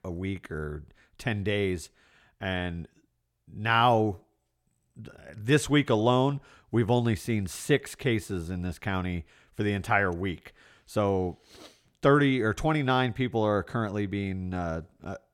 a week or ten days and now this week alone we've only seen six cases in this county for the entire week so Thirty or 29 people are currently being uh,